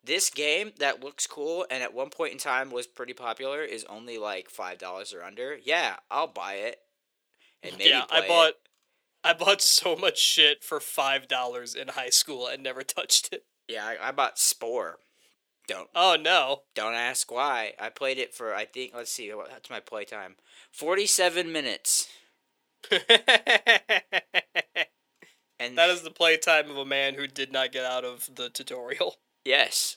this game that looks cool and at one point in time was pretty popular is only like $5 or under. Yeah, I'll buy it." And maybe yeah, play I bought it. I bought so much shit for $5 in high school and never touched it. Yeah, I, I bought Spore. Don't. Oh no. Don't ask why. I played it for I think let's see that's my play time. 47 minutes. and that is the playtime of a man who did not get out of the tutorial yes